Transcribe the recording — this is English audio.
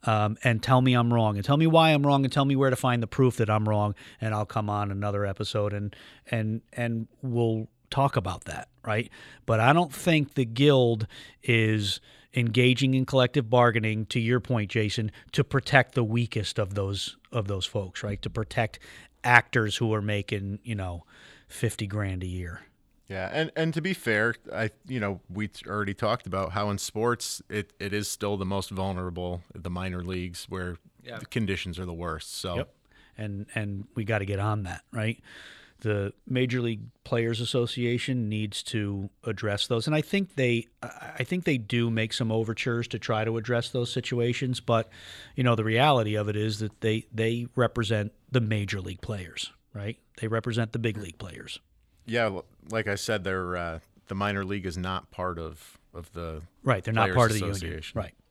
um, and tell me i'm wrong and tell me why i'm wrong and tell me where to find the proof that i'm wrong and i'll come on another episode and and and we'll Talk about that, right? But I don't think the guild is engaging in collective bargaining. To your point, Jason, to protect the weakest of those of those folks, right? Mm-hmm. To protect actors who are making, you know, fifty grand a year. Yeah, and and to be fair, I you know we already talked about how in sports it it is still the most vulnerable, the minor leagues where yeah. the conditions are the worst. So, yep. and and we got to get on that, right? the major league players association needs to address those and i think they i think they do make some overtures to try to address those situations but you know the reality of it is that they they represent the major league players right they represent the big league players yeah like i said they're uh, the minor league is not part of of the right they're players not part association. of the union right